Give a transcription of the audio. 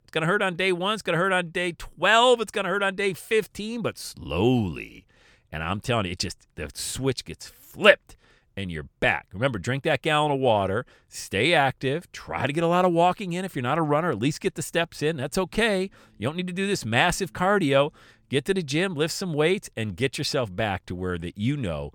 It's gonna hurt on day one. It's gonna hurt on day 12. It's gonna hurt on day 15, but slowly. And I'm telling you, it just the switch gets flipped. And you're back. Remember, drink that gallon of water. Stay active. Try to get a lot of walking in. If you're not a runner, at least get the steps in. That's okay. You don't need to do this massive cardio. Get to the gym, lift some weights, and get yourself back to where that you know